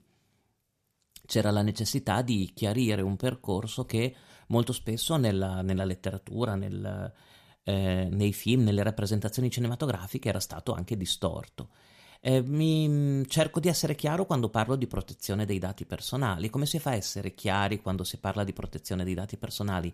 c'era la necessità di chiarire un percorso che molto spesso nella, nella letteratura, nel eh, nei film, nelle rappresentazioni cinematografiche era stato anche distorto. Eh, mi mh, cerco di essere chiaro quando parlo di protezione dei dati personali. Come si fa a essere chiari quando si parla di protezione dei dati personali?